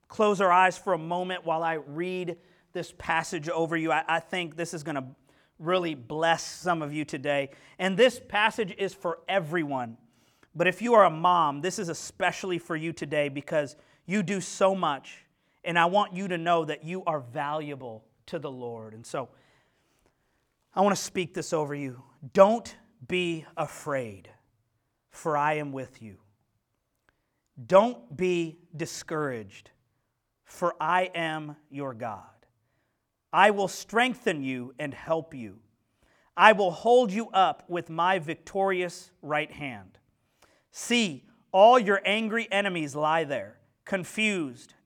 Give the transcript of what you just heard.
close our eyes for a moment while I read this passage over you? I, I think this is going to really bless some of you today. And this passage is for everyone. But if you are a mom, this is especially for you today because you do so much. And I want you to know that you are valuable to the Lord. And so, I want to speak this over you. Don't be afraid, for I am with you. Don't be discouraged, for I am your God. I will strengthen you and help you. I will hold you up with my victorious right hand. See, all your angry enemies lie there, confused